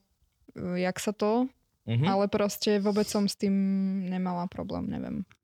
jak sa to... Uh-huh. Ale proste vôbec som s tým nemala problém, neviem.